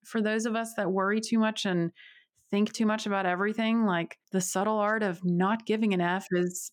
for those of us that worry too much and think too much about everything like the subtle art of not giving an f is